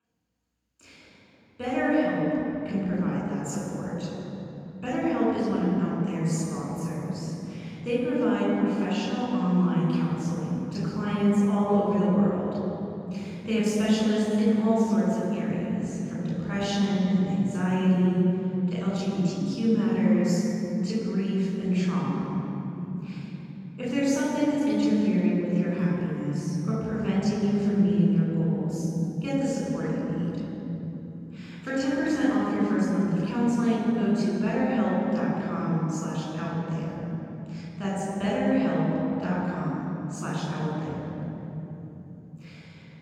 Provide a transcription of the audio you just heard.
Better help can provide that support. BetterHelp is one of Out There's sponsors. They provide professional online counseling to clients all over the world. They have specialists in all sorts of areas, from depression and anxiety, to LGBTQ matters, to grief and trauma. If there's something that's interfering with your happiness or preventing you from meeting your goals, get the support you need. For 10% off your first month of counseling, go to betterhelp.com/slash out there. That's betterhelp.com/slash out there.